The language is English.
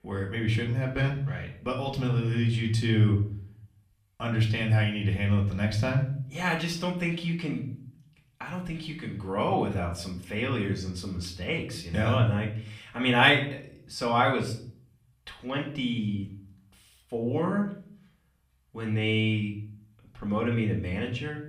where it maybe shouldn't have been. Right. But ultimately leads you to understand how you need to handle it the next time. Yeah. I just don't think you can, I don't think you can grow without some failures and some mistakes, you know? Yeah. And I, I mean, I, so I was. 24 when they promoted me to manager